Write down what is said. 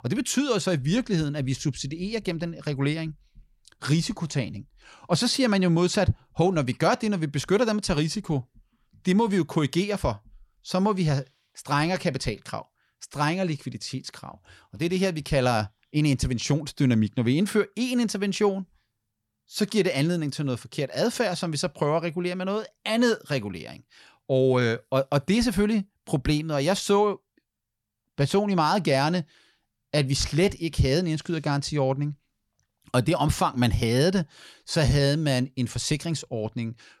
Og det betyder så i virkeligheden, at vi subsidierer gennem den regulering, risikotagning. Og så siger man jo modsat, hov, når vi gør det, når vi beskytter dem at risiko, det må vi jo korrigere for. Så må vi have Strengere kapitalkrav, strengere likviditetskrav. Og det er det her, vi kalder en interventionsdynamik. Når vi indfører én intervention, så giver det anledning til noget forkert adfærd, som vi så prøver at regulere med noget andet regulering. Og, øh, og, og det er selvfølgelig problemet, og jeg så personligt meget gerne, at vi slet ikke havde en indskydergarantiordning. Og det omfang, man havde det, så havde man en forsikringsordning,